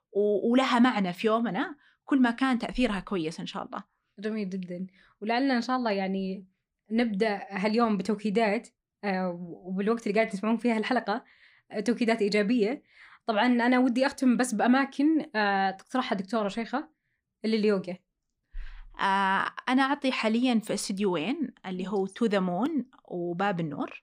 ولها معنى في يومنا كل ما كان تأثيرها كويس إن شاء الله جميل جدا ولعلنا إن شاء الله يعني نبدأ هاليوم بتوكيدات آه وبالوقت اللي قاعد تسمعون فيها الحلقة توكيدات إيجابية طبعا أنا ودي أختم بس بأماكن آه تقترحها دكتورة شيخة اللي اليوغا آه أنا أعطي حاليا في استديوين اللي هو تو ذا مون وباب النور